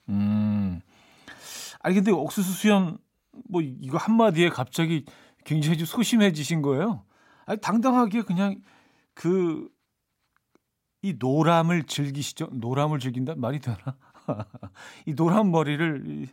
음. 아니, 근데 옥수수 수염, 뭐, 이거 한마디에 갑자기 굉장히 좀 소심해지신 거예요? 아니, 당당하게 그냥 그, 이 노람을 즐기시죠? 노람을 즐긴다? 말이 되나? 이 노란 머리를,